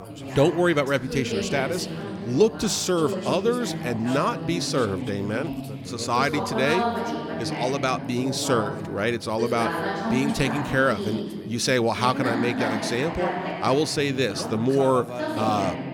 Don't worry about reputation or status. Look to serve others and not be served. Amen. Society today is all about being served, right? It's all about. Being taken care of, and you say, "Well, how can I make that example?" I will say this: the more uh,